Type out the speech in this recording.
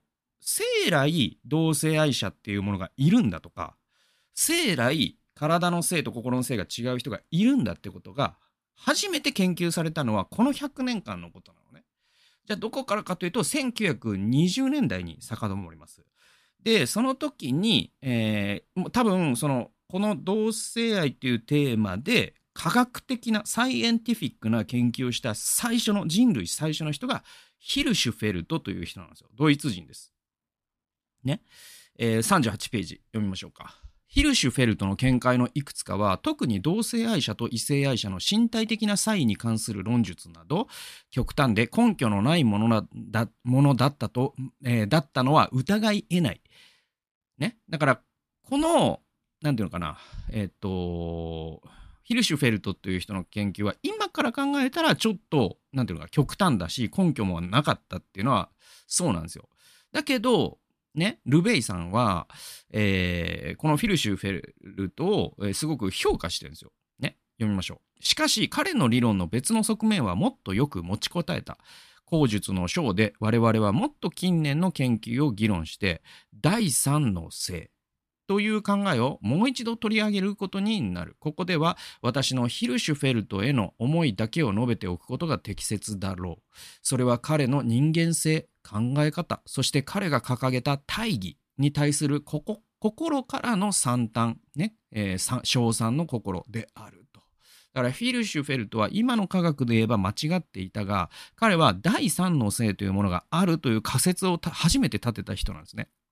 生来同性愛者っていうものがいるんだとか生来体の性と心の性が違う人がいるんだってことが初めて研究されたのはこの100年間のことなんですじゃあどこからかというと1920年代にさかもぼります。で、その時に、えー、多分そのこの同性愛というテーマで科学的な、サイエンティフィックな研究をした最初の、人類最初の人がヒルシュフェルトという人なんですよ。ドイツ人です。ね。えー、38ページ読みましょうか。ヒルシュフェルトの見解のいくつかは特に同性愛者と異性愛者の身体的な差異に関する論述など極端で根拠のないものだったのは疑い得ない。ね、だからこのなんていうのかなえー、っとヒルシュフェルトという人の研究は今から考えたらちょっとなんていうのか極端だし根拠もなかったっていうのはそうなんですよ。だけど、ね、ルベイさんは、えー、このフィルシュフェルトをすごく評価してるんですよ。ね、読みましょう。しかし彼の理論の別の側面はもっとよく持ちこたえた。口述の章で我々はもっと近年の研究を議論して第三の性という考えをもう一度取り上げることになる。ここでは私のフィルシュフェルトへの思いだけを述べておくことが適切だろう。それは彼の人間性考え方そして彼が掲げた大義に対するここ心からの惨憺ね、えー、賞称賛の心であると。だからフィルシュフェルトは今の科学で言えば間違っていたが彼は第三の性というものがあるという仮説を初めて立てた人なんですね。